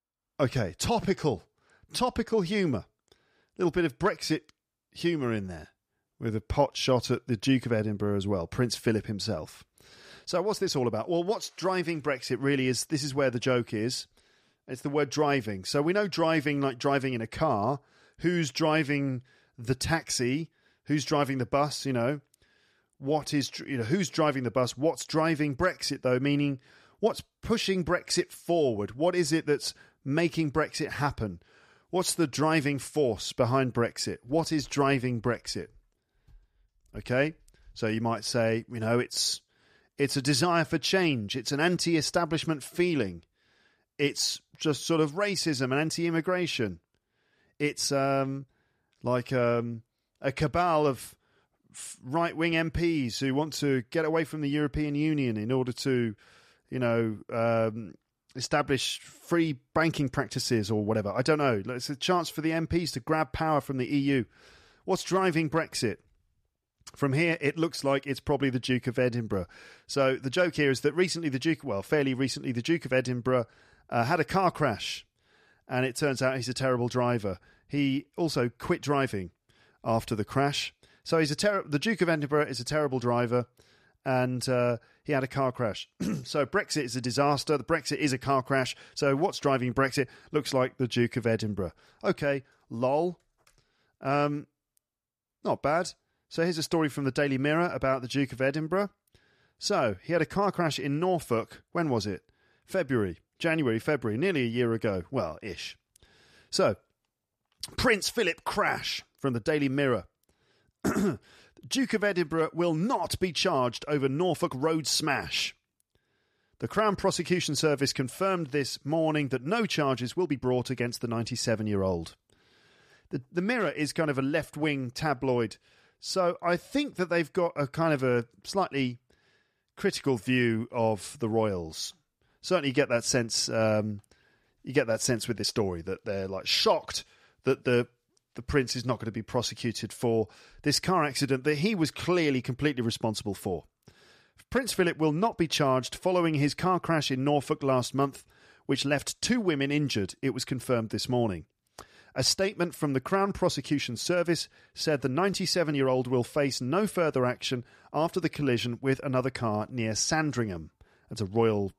Okay, topical. Topical humour. A little bit of Brexit humour in there, with a pot shot at the Duke of Edinburgh as well, Prince Philip himself. So what's this all about? Well, what's driving Brexit really is this is where the joke is. It's the word driving. So we know driving like driving in a car, who's driving the taxi, who's driving the bus, you know. What is you know, who's driving the bus? What's driving Brexit though? Meaning what's pushing Brexit forward? What is it that's making Brexit happen? What's the driving force behind Brexit? What is driving Brexit? Okay? So you might say, you know, it's it's a desire for change. it's an anti-establishment feeling. it's just sort of racism and anti-immigration. it's um, like um, a cabal of right-wing mps who want to get away from the european union in order to, you know, um, establish free banking practices or whatever. i don't know. it's a chance for the mps to grab power from the eu. what's driving brexit? From here it looks like it's probably the Duke of Edinburgh. So the joke here is that recently the Duke well fairly recently the Duke of Edinburgh uh, had a car crash and it turns out he's a terrible driver. He also quit driving after the crash. So he's a ter- the Duke of Edinburgh is a terrible driver and uh, he had a car crash. so Brexit is a disaster. The Brexit is a car crash. So what's driving Brexit? Looks like the Duke of Edinburgh. Okay, lol. Um, not bad. So here's a story from the Daily Mirror about the Duke of Edinburgh. So, he had a car crash in Norfolk. When was it? February. January, February, nearly a year ago, well, ish. So, Prince Philip crash from the Daily Mirror. Duke of Edinburgh will not be charged over Norfolk road smash. The Crown Prosecution Service confirmed this morning that no charges will be brought against the 97-year-old. The, the Mirror is kind of a left-wing tabloid. So, I think that they've got a kind of a slightly critical view of the royals. Certainly, you get that sense, um, you get that sense with this story that they're like shocked that the, the prince is not going to be prosecuted for this car accident that he was clearly completely responsible for. Prince Philip will not be charged following his car crash in Norfolk last month, which left two women injured. It was confirmed this morning. A statement from the Crown Prosecution Service said the 97 year old will face no further action after the collision with another car near Sandringham. That's a royal